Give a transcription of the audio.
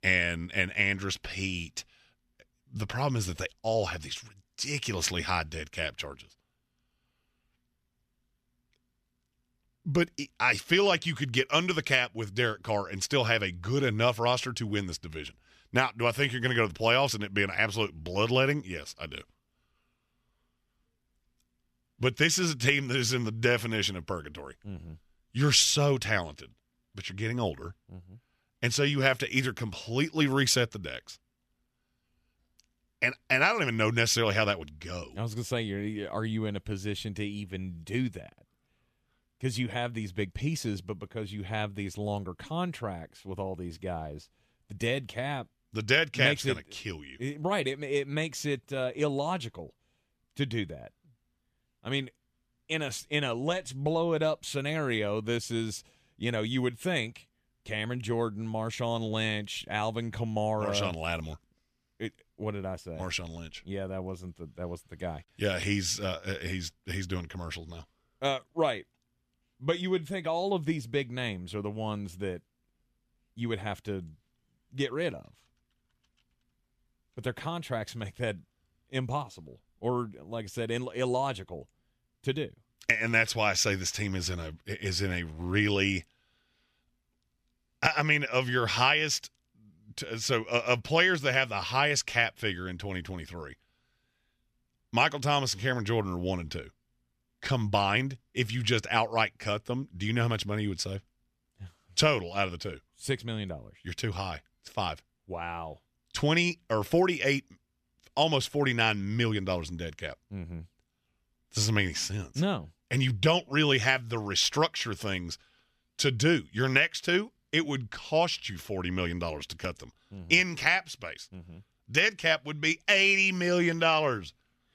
and and Andres Pete, the problem is that they all have these ridiculously high dead cap charges. But I feel like you could get under the cap with Derek Carr and still have a good enough roster to win this division. Now, do I think you're going to go to the playoffs and it be an absolute bloodletting? Yes, I do. But this is a team that is in the definition of purgatory. Mm-hmm. You're so talented, but you're getting older. Mm-hmm. And so you have to either completely reset the decks. And and I don't even know necessarily how that would go. I was going to say you're, are you in a position to even do that? Cuz you have these big pieces, but because you have these longer contracts with all these guys, the dead cap, the dead cap's going to kill you. Right, it it makes it uh, illogical to do that. I mean, in a in a let's blow it up scenario, this is you know you would think Cameron Jordan, Marshawn Lynch, Alvin Kamara, Marshawn Lattimore. It, what did I say? Marshawn Lynch. Yeah, that wasn't the that was the guy. Yeah, he's uh, he's he's doing commercials now. Uh, right, but you would think all of these big names are the ones that you would have to get rid of, but their contracts make that impossible, or like I said, Ill- illogical to do. And that's why I say this team is in a is in a really I mean of your highest so uh, of players that have the highest cap figure in 2023. Michael Thomas and Cameron Jordan are one and two. Combined, if you just outright cut them, do you know how much money you would save? Total out of the two, $6 million. You're too high. It's 5. Wow. 20 or 48 almost $49 million in dead cap. mm mm-hmm. Mhm. Doesn't make any sense. No. And you don't really have the restructure things to do. Your next two, it would cost you $40 million to cut them mm-hmm. in cap space. Mm-hmm. Dead cap would be $80 million